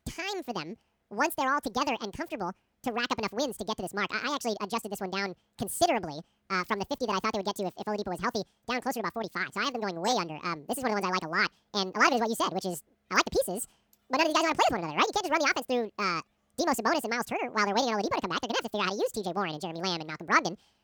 time for them once they're all together and comfortable to rack up enough wins to get to this mark i, I actually adjusted this one down considerably uh, from the 50 that i thought they would get to if-, if oladipo was healthy down closer to about 45 so i have them going way under um, this is one of the ones i like a lot and a lot of it is what you said, which is I like the pieces, but none of these guys know how to play with one another, right? You can't just run the offense through uh Demo Sabonis and Miles Turner while they're waiting on Oladipo to come back. They're gonna have to figure out how to use TJ Warren and Jeremy Lamb and Malcolm Brogdon.